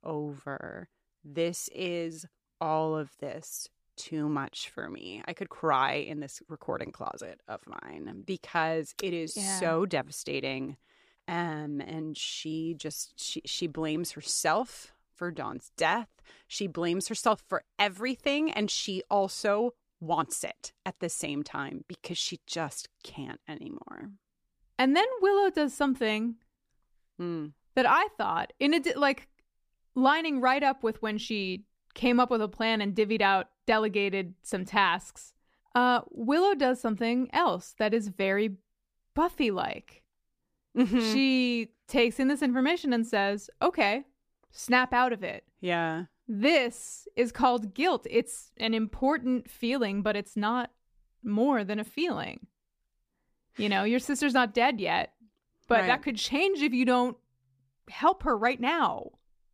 over. This is all of this too much for me. I could cry in this recording closet of mine because it is yeah. so devastating. Um, and she just she she blames herself for Dawn's death. She blames herself for everything, and she also wants it at the same time because she just can't anymore. And then Willow does something. Hmm. That I thought in a di- like lining right up with when she came up with a plan and divvied out, delegated some tasks. Uh, Willow does something else that is very Buffy like. Mm-hmm. She takes in this information and says, Okay, snap out of it. Yeah. This is called guilt. It's an important feeling, but it's not more than a feeling. You know, your sister's not dead yet, but right. that could change if you don't help her right now.